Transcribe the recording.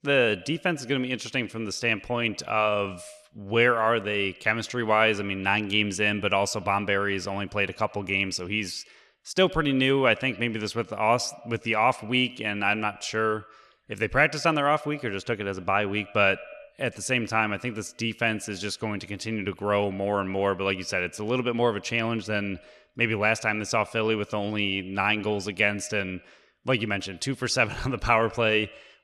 the defense is going to be interesting from the standpoint of where are they chemistry-wise? I mean, 9 games in, but also Bombari has only played a couple games, so he's still pretty new. I think maybe this with the off, with the off week and I'm not sure if they practiced on their off week or just took it as a bye week, but at the same time i think this defense is just going to continue to grow more and more but like you said it's a little bit more of a challenge than maybe last time they saw philly with only nine goals against and like you mentioned two for seven on the power play